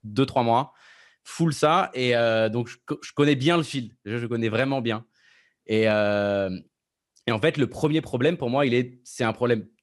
2-3 mois. Full ça. Et euh, donc, je connais bien le fil. je connais vraiment bien. Et. Euh... Et en fait, le premier problème pour moi, il est... c'est un problème